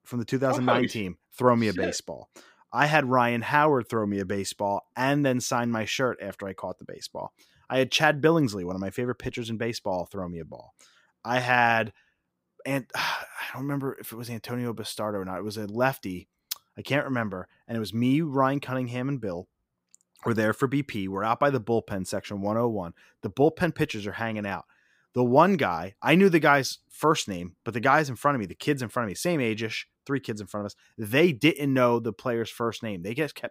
from the 2019 team oh, nice. throw me a Shit. baseball i had ryan howard throw me a baseball and then sign my shirt after i caught the baseball i had chad billingsley one of my favorite pitchers in baseball throw me a ball i had and i don't remember if it was antonio Bastardo or not it was a lefty i can't remember and it was me ryan cunningham and bill were there for bp we're out by the bullpen section 101 the bullpen pitchers are hanging out the one guy i knew the guy's first name but the guys in front of me the kids in front of me same age ish three kids in front of us they didn't know the player's first name they just